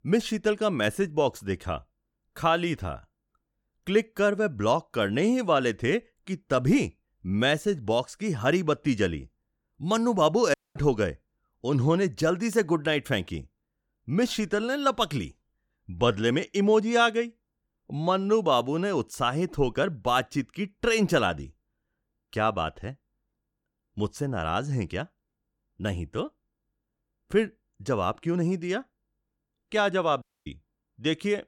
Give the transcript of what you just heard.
miss शीतल का message box देखा खाली था क्लिक कर वह ब्लॉक करने ही वाले थे कि तभी मैसेज बॉक्स की हरी बत्ती जली मन्नू बाबू अलर्ट हो गए उन्होंने जल्दी से गुड नाइट फेंकी मिस शीतल ने लपक ली बदले में इमोजी आ गई मन्नू बाबू ने उत्साहित होकर बातचीत की ट्रेन चला दी क्या बात है मुझसे नाराज हैं क्या नहीं तो फिर जवाब क्यों नहीं दिया क्या जवाब देती देखिए